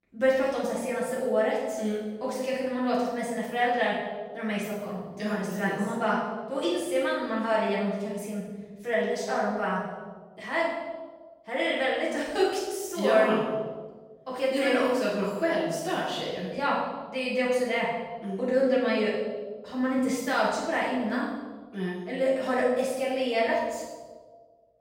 börjat prata om så här, senaste året. Mm. Och så kanske när man då har tagit med sina föräldrar när de är i Stockholm ja, restaurang, Och man bara då inser man man hör det genom kanske sin förälders öron bara. Här, här är det väldigt högt är ju ja. det... men också att man själv stör sig ju. Ja det är, det är också det. Mm. Och då undrar man ju. Har man inte stört sig på det här innan? Mm. Eller har det eskalerat?